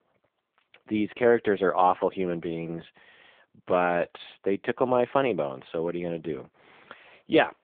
These characters are awful human beings, but they tickle my funny bones, so what are you going to do? Yeah,